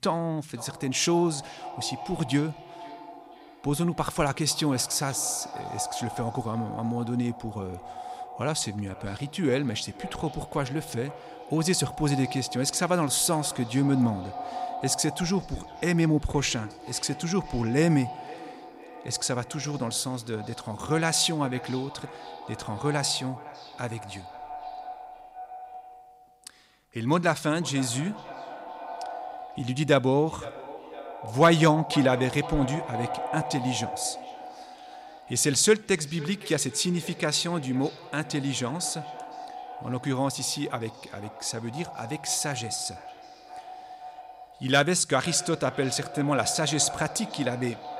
temps, on fait certaines choses aussi pour Dieu. Posons-nous parfois la question est-ce que ça, est-ce que je le fais encore à un moment donné pour euh, voilà, c'est devenu un peu un rituel, mais je ne sais plus trop pourquoi je le fais. Oser se reposer des questions est-ce que ça va dans le sens que Dieu me demande Est-ce que c'est toujours pour aimer mon prochain Est-ce que c'est toujours pour l'aimer Est-ce que ça va toujours dans le sens de, d'être en relation avec l'autre, d'être en relation avec Dieu et le mot de la fin de Jésus, il lui dit d'abord, voyant qu'il avait répondu avec intelligence. Et c'est le seul texte biblique qui a cette signification du mot intelligence, en l'occurrence ici, avec, avec ça veut dire avec sagesse. Il avait ce qu'Aristote appelle certainement la sagesse pratique, il avait